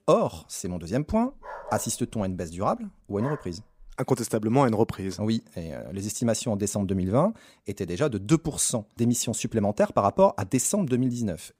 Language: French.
Or, c'est mon deuxième point assiste-t-on à une baisse durable ou à une reprise incontestablement à une reprise. Oui, et euh, les estimations en décembre 2020 étaient déjà de 2% d'émissions supplémentaires par rapport à décembre 2019.